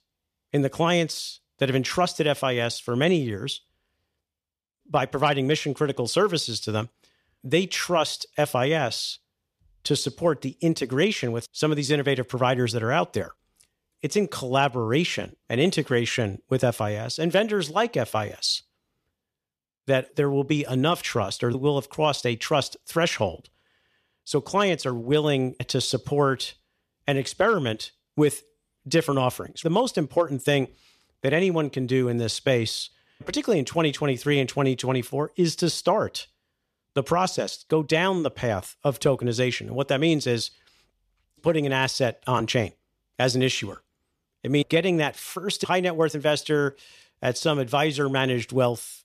in the clients that have entrusted FIS for many years by providing mission critical services to them, they trust FIS to support the integration with some of these innovative providers that are out there. It's in collaboration and integration with FIS and vendors like FIS that there will be enough trust or will have crossed a trust threshold so clients are willing to support an experiment with different offerings the most important thing that anyone can do in this space particularly in 2023 and 2024 is to start the process go down the path of tokenization and what that means is putting an asset on chain as an issuer it means getting that first high net worth investor at some advisor managed wealth